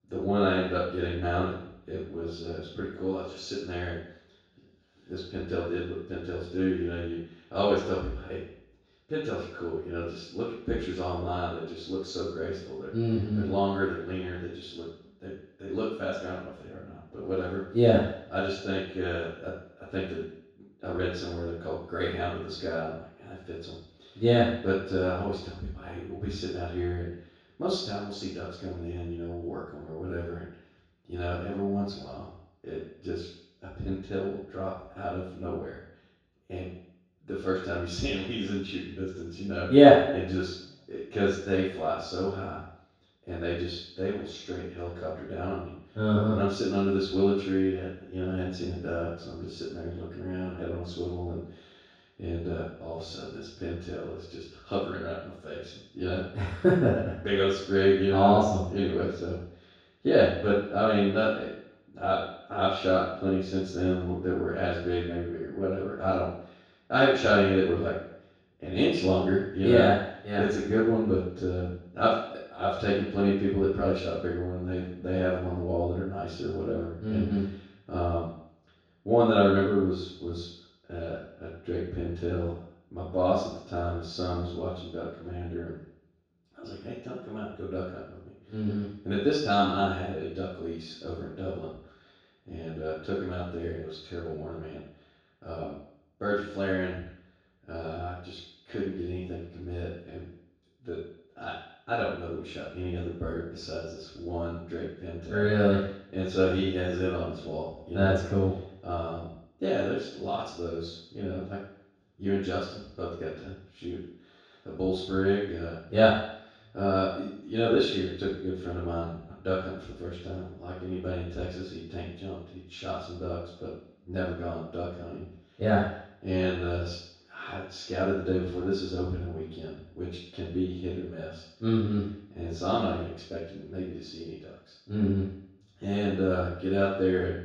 the one I ended up getting mounted, it was uh, it's pretty cool. I was just sitting there, and this pintail did what pintails do, you know. You I always tell people, hey. Pintails are cool, you know, just look at pictures online, they just look so graceful, they're, mm-hmm. they're longer, they're leaner, they just look, they look faster, I don't know if they are or not, but whatever. Yeah. I just think, uh, I, I think that I read somewhere they're called greyhound of the sky, and I'm like, man, that fits them. Yeah. But uh, I always tell people, hey, we'll be sitting out here, and most of the time we'll see ducks coming in, you know, we'll work them or whatever, and, you know, every once in a while, it just, a pintail will drop out of nowhere, and... The first time you see him, he's in shooting distance, you know. Yeah, and just because they fly so high, and they just they will straight helicopter down on you. Uh-huh. And I'm sitting under this willow tree, had, you know. I hadn't seen a duck, so I'm just sitting there and looking around, head on a swivel, and and uh, all of a sudden this pintail is just hovering right in my face, and you know, big old sprig, you know. Awesome. Anyway, so yeah, but I mean, uh, it, I I've shot plenty since then that were as big, maybe bigger, whatever. I don't. I haven't shot any that were like an inch longer, you know? Yeah. Yeah. It's a good one but uh I've I've taken plenty of people that probably shot bigger one and they they have them on the wall that are nicer or whatever. Mm-hmm. And, um one that I remember was was uh, a Drake Pentel. My boss at the time his son was watching Duck Commander and I was like, "Hey, Tump, come out. and Go duck hunting with me." Mm-hmm. And at this time I had a duck lease over in Dublin and uh took him out there and it was a terrible morning, man. Um Birds are flaring. I uh, just couldn't get anything to commit. And the, I, I don't know that we shot any other bird besides this one Drake Pinto. Really? And so he has it on his wall. You That's know. cool. Um, yeah, there's lots of those. You know, like you and Justin both got to shoot a bull sprig. Uh, yeah. Uh, you know, this year took a good friend of mine duck hunting for the first time. Like anybody in Texas, he tank jumped. He'd shot some ducks, but never gone duck hunting. Yeah. And uh, I had scouted the day before. This is opening weekend, which can be hit or miss. Mm-hmm. And so I'm not even expecting maybe to see any ducks. Mm-hmm. And uh, get out there. And